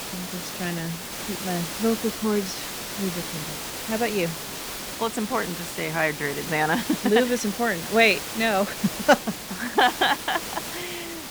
I'm just trying to keep my vocal cords lubricated. How about you? Well, it's important to stay hydrated, Zanna. Lube is important. Wait, no.